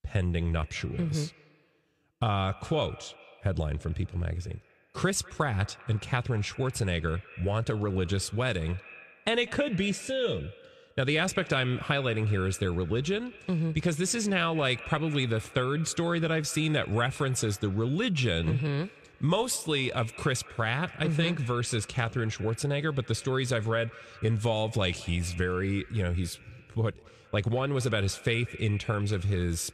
pending nuptials mm-hmm. uh, quote headline from people magazine chris pratt and katherine schwarzenegger want a religious wedding and it could be soon now the aspect i'm highlighting here is their religion mm-hmm. because this is now like probably the third story that i've seen that references the religion mm-hmm. Mostly of Chris Pratt, I mm-hmm. think, versus Katherine Schwarzenegger. But the stories I've read involve like he's very, you know, he's what, like one was about his faith in terms of his